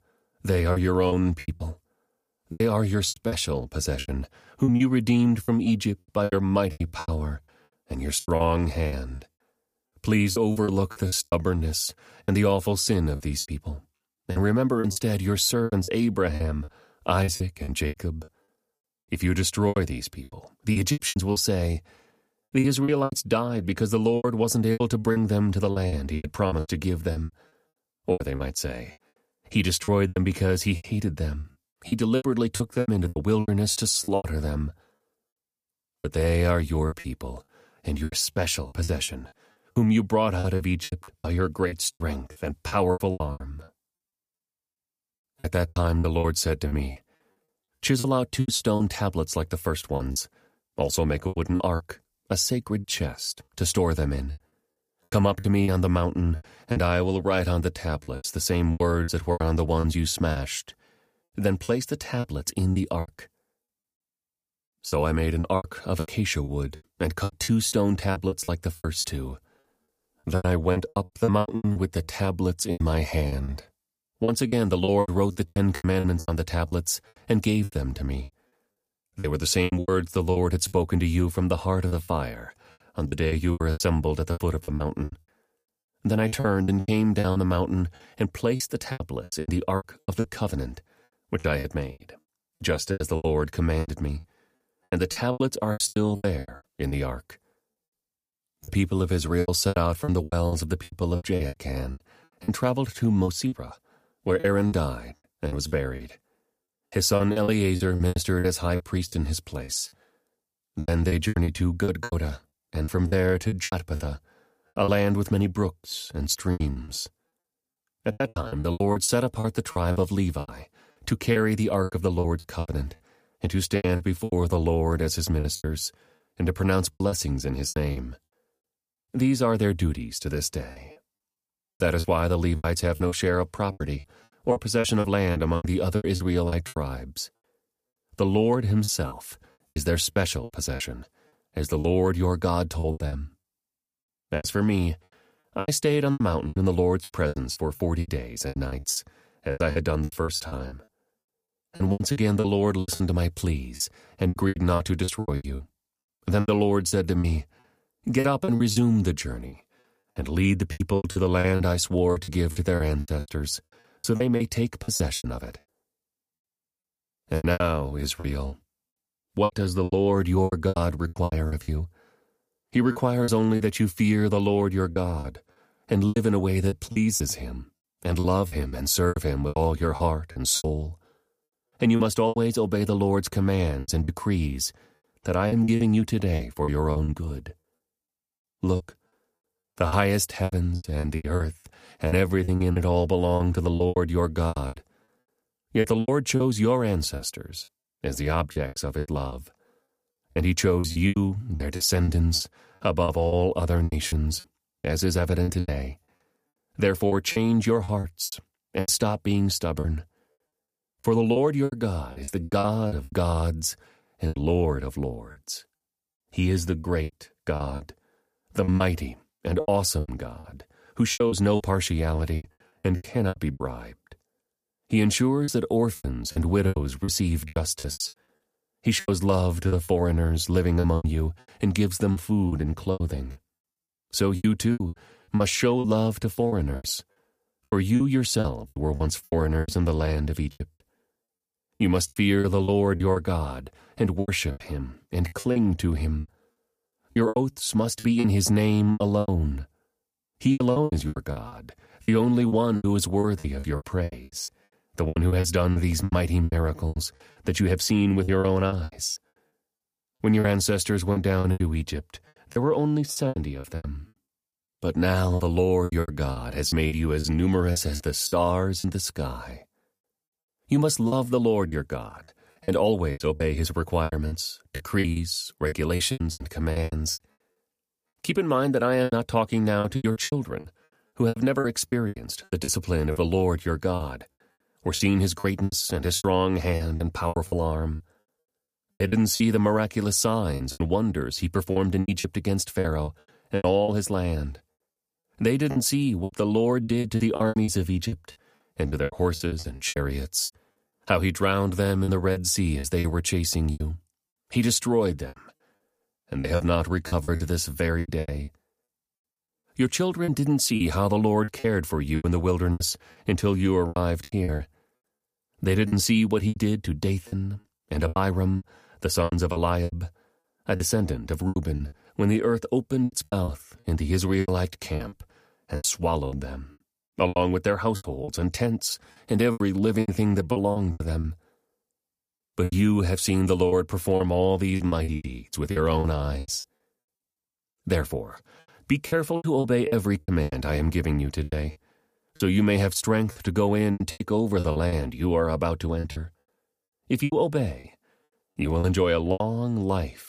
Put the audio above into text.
They are your own people. They are your special possession, whom you redeemed from Egypt by your mighty power and your strong hand. Please overlook the stubbornness and the awful sin of these people. And remember instead your servants Abraham, Isaac, and Jacob. If you destroy these people, the Egyptians will say, The Israelites died because the Lord wasn't able to bring them to the land he had promised to give them. Or they might say, He destroyed them because he hated them. He deliberately took them into the wilderness to slaughter them. But they are your people and your special possession, whom you brought out of Egypt by your great strength and powerful arm. At that time the Lord said to me, Chisel out two stone tablets like the first ones. Also make a wooden ark, a sacred chest, to store them in. Come up to me on the mountain, and I will write on the tablets the same words that were on the ones you smashed. Then place the tablets in the ark. So I made an ark of acacia wood, and cut two stone tablets like the first two. Then I went up the mountain with the tablets in my hand. Once again, the Lord wrote the Ten Commandments on the tablets, and gave them to me. They were the same words the Lord had spoken to you from the heart of the fire, on the day you were assembled at the foot of the mountain. Then I turned and came down the mountain, and placed the tablets in the ark of the covenant which I had made, just as the Lord commanded me. And the tablets are still there in the ark. The people of Israel set out from the wells of the people of Jeachan, and traveled to Mosirah where Aaron died and was buried his son Eleazar ministered as high priest in his place then they journeyed to gudgoda and from there to jotpatha a land with many brooks and streams at that time the lord set apart the tribe of levi to carry the ark of the lord's covenant and to stand before the lord as his ministers and to pronounce blessings in his name these are their duties to this day that is why the Levites have no share of property or possession of land among the other Israelite tribes. The Lord Himself is their special possession, as the Lord your God told them. As for me, I stayed on the mountain in the Lord's presence for forty days and nights, as I had done the first time. And once again the Lord listened to my pleas and agreed not to destroy you. Then the Lord said to me, Get up and resume the journey. And lead the people to the land I swore to give to their ancestors, so they may take possession of it. And now, Israel, what does the Lord your God require of you? He requires only that you fear the Lord your God, and live in a way that pleases him, and love him and serve him with all your heart and soul. And you must always obey the Lord's commands and decrees that I am giving you today for your own good. Look, the highest heavens and the earth and everything in it all belong to the Lord your God. Yet the Lord chose your ancestors as the objects of his love, and he chose you, their descendants, above all other nations, as is evident today. Therefore, change your hearts and stop being stubborn. For the Lord your God is the God of gods and Lord of lords. He is the great God, the mighty. And awesome God, who shows no partiality and cannot be bribed. He ensures that orphans and widows receive justice. He shows love to the foreigners living among you and gives them food and clothing. So you too must show love to foreigners, for you yourselves were once foreigners in the land of Egypt. You must fear the Lord your God and worship him and cling to him. Your oaths must be in His name alone. He alone is your God, the only one who is worthy of your praise, the one who has done these mighty miracles that you have seen with your own eyes. When your ancestors went down into Egypt, there were only seventy of them. But now the Lord your God has made you as numerous as the stars in the sky. You must love the Lord your God. And always obey his requirements, decrees, regulations, and commands. Keep in mind that I am not talking now to your children, who have never experienced the discipline of the Lord your God, or seen his greatness and his strong hand and powerful arm. They didn't see the miraculous signs and wonders he performed in Egypt against Pharaoh and all his land. They didn't see what the Lord did to the armies of Egypt and to their horses and chariots how he drowned them in the red sea as they were chasing you he destroyed them and they have not recovered this very day your children didn't see how the lord cared for you in the wilderness until you arrived here they didn't see what he did to dathan and abiram the sons of eliab a descendant of reuben when the earth opened its mouth in the israelite camp and swallowed them along with their households and tents and every living thing that belonged to them. But you have seen the Lord perform all these mighty deeds with your own eyes. Therefore, be careful to obey every command I am giving you today, so you may have strength to go in and take over the land you are about to enter. If you obey, you will enjoy a long